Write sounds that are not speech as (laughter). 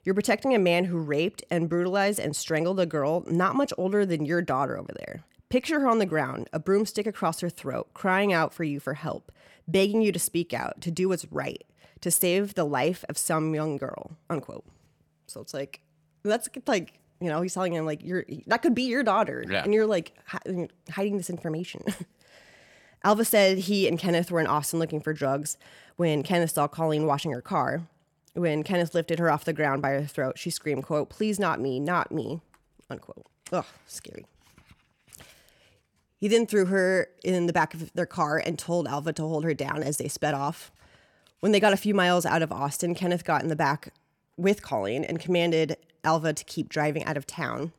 You're protecting a man who raped and brutalized and strangled a girl not much older than your daughter over there." picture her on the ground a broomstick across her throat crying out for you for help begging you to speak out to do what's right to save the life of some young girl unquote so it's like that's like you know he's telling him like you're that could be your daughter yeah. and you're like hiding this information (laughs) alva said he and kenneth were in austin looking for drugs when kenneth saw colleen washing her car when kenneth lifted her off the ground by her throat she screamed quote please not me not me unquote ugh scary he then threw her in the back of their car and told Alva to hold her down as they sped off. When they got a few miles out of Austin, Kenneth got in the back with Colleen and commanded Alva to keep driving out of town.